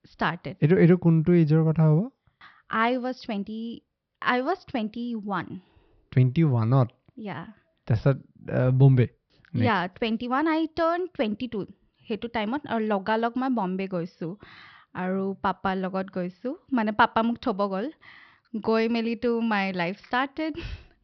started এইটো এইটো কোনটো এইজৰ কথা হ'ব টুৱেণ্টি ওৱান টুৱেণ্টি টু সেইটো টাইমত লগালগ মই বম্বে গৈছোঁ আৰু পাপাৰ লগত গৈছোঁ মানে পাপা মোক থ'ব গ'ল গৈ মেলিটো মাই লাইফ